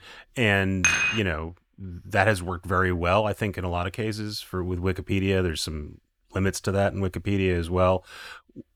And, you know, that has worked very well, I think, in a lot of cases for with Wikipedia. There's some limits to that in Wikipedia as well.